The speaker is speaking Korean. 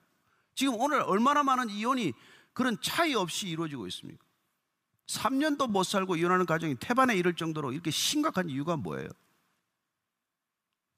지금 오늘 얼마나 많은 이혼이 그런 차이 없이 이루어지고 있습니까? 3년도 못 살고 이혼하는 가정이 태반에 이를 정도로 이렇게 심각한 이유가 뭐예요?